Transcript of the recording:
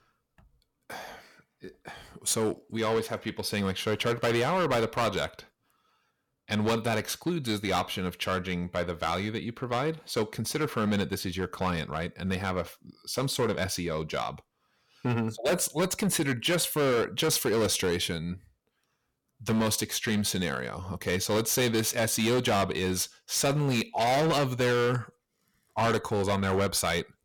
So we always have people saying, like, should I charge by the hour or by the project? And what that excludes is the option of charging by the value that you provide. So consider for a minute this is your client, right? And they have a some sort of SEO job. Mm-hmm. So let's let's consider just for just for illustration, the most extreme scenario. Okay. So let's say this SEO job is suddenly all of their articles on their website